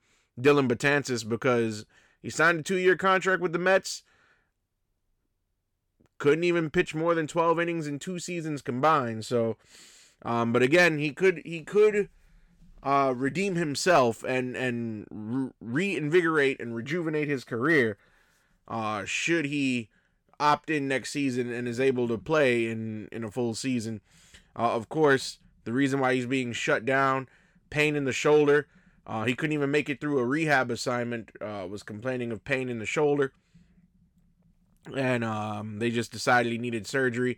Dylan Betances because he signed a two year contract with the Mets. Couldn't even pitch more than twelve innings in two seasons combined. So, um, but again, he could he could uh, redeem himself and and re- reinvigorate and rejuvenate his career. Uh, should he? opt in next season and is able to play in in a full season uh, of course the reason why he's being shut down pain in the shoulder uh, he couldn't even make it through a rehab assignment uh was complaining of pain in the shoulder and um, they just decided he needed surgery